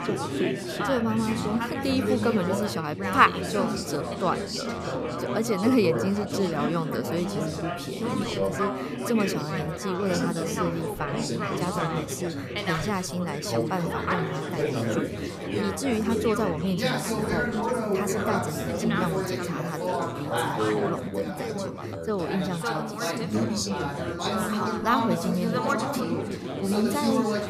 对对是，这个妈妈说第一副根本就是小孩啪就折断了，而且那个眼睛是治疗用的，所以其实不便宜哦。可是这么小的年纪，为了他的视力发育吼、哦，家长还是狠下心来想办法让他戴得住。以至于他坐在我面前的时候，他是戴着眼镜让我检查他的鼻子啊、喉咙等等哦，这我印象超级深刻。好，拉回今天的主题，我们在